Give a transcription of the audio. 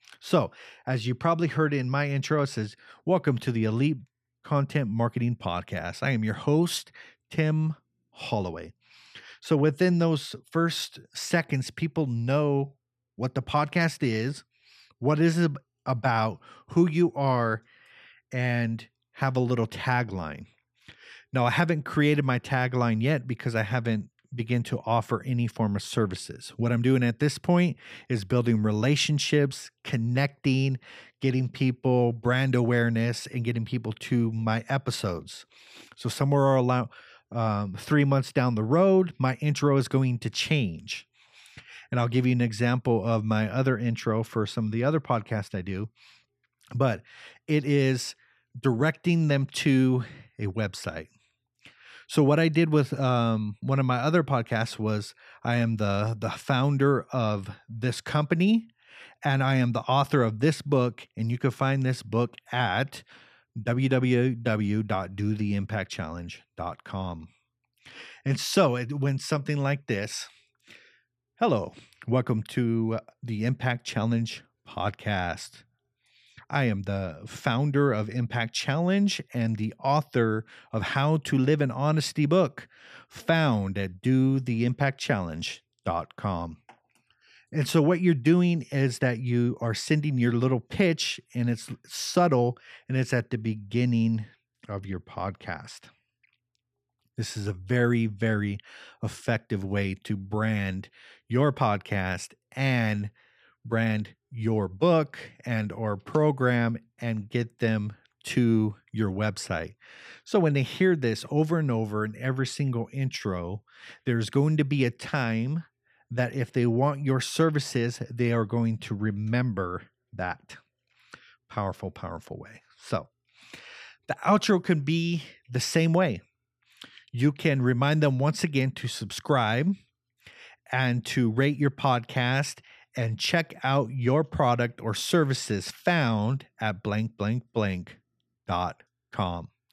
So, as you probably heard in my intro, it says, Welcome to the Elite Content Marketing Podcast. I am your host, Tim Holloway. So, within those first seconds, people know what the podcast is, what is it is about, who you are, and have a little tagline. Now, I haven't created my tagline yet because I haven't. Begin to offer any form of services. What I'm doing at this point is building relationships, connecting, getting people brand awareness, and getting people to my episodes. So, somewhere around um, three months down the road, my intro is going to change. And I'll give you an example of my other intro for some of the other podcasts I do, but it is directing them to a website so what i did with um, one of my other podcasts was i am the, the founder of this company and i am the author of this book and you can find this book at www.dotheimpactchallenge.com and so it went something like this hello welcome to the impact challenge podcast I am the founder of Impact Challenge and the author of How to Live an Honesty book found at do theimpactchallenge.com. And so, what you're doing is that you are sending your little pitch, and it's subtle and it's at the beginning of your podcast. This is a very, very effective way to brand your podcast and brand your book and or program and get them to your website. So when they hear this over and over in every single intro, there's going to be a time that if they want your services, they are going to remember that powerful powerful way. So the outro can be the same way. You can remind them once again to subscribe and to rate your podcast and check out your product or services found at blank blank blank